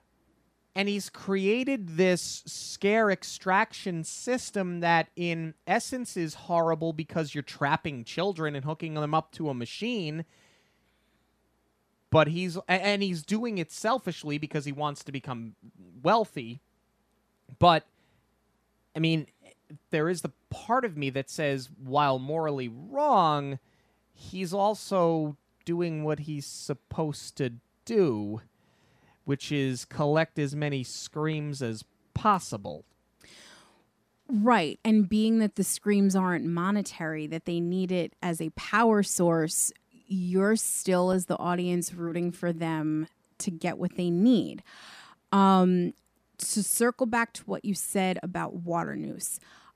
and he's created this scare extraction system that, in essence, is horrible because you're trapping children and hooking them up to a machine. But he's and he's doing it selfishly because he wants to become wealthy, but. I mean, there is the part of me that says, while morally wrong, he's also doing what he's supposed to do, which is collect as many screams as possible. Right. And being that the screams aren't monetary, that they need it as a power source, you're still, as the audience, rooting for them to get what they need. Um,. To so circle back to what you said about Waternoose,